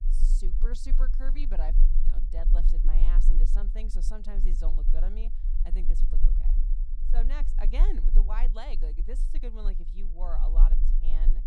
super super curvy, but I've you know deadlifted my ass into something. So sometimes these don't look good on me. I think this would look okay. So next, again with the wide leg, like this is a good one. Like if you wore a lot of tan.